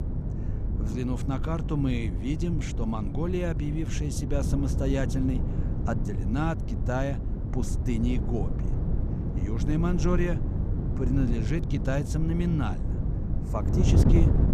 Взглянув на карту, мы видим, что Монголия, объявившая себя самостоятельной, отделена от Китая пустыней Гоби. Южная Манчжория – принадлежит китайцам номинально. Фактически